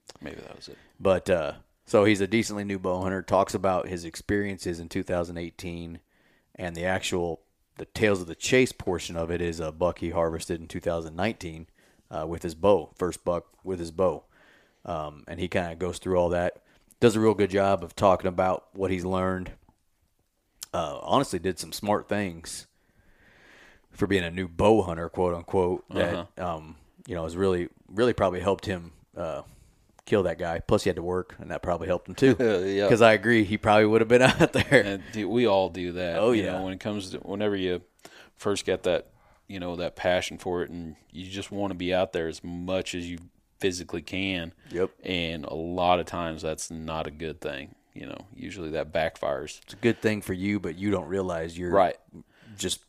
Maybe that was it. But uh, so he's a decently new bow hunter. Talks about his experiences in two thousand eighteen, and the actual the tales of the chase portion of it is a buck he harvested in two thousand nineteen uh, with his bow, first buck with his bow. Um, and he kind of goes through all that. Does a real good job of talking about what he's learned. Uh, honestly, did some smart things. For being a new bow hunter, quote unquote, that uh-huh. um, you know it's really, really probably helped him uh, kill that guy. Plus, he had to work, and that probably helped him too. Because yep. I agree, he probably would have been out there. And we all do that. Oh you yeah. Know, when it comes to whenever you first get that, you know, that passion for it, and you just want to be out there as much as you physically can. Yep. And a lot of times, that's not a good thing. You know, usually that backfires. It's a good thing for you, but you don't realize you're right just